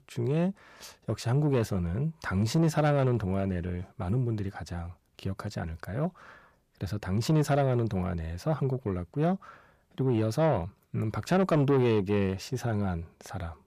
중에 역시 한국에서는 당신이 사랑하는 동안 에를 많은 분들이 가장 기억하지 않을까요? 그래서 당신이 사랑하는 동안 애에서 한국 골랐고요. 그리고 이어서 박찬욱 감독에게 시상한 사람.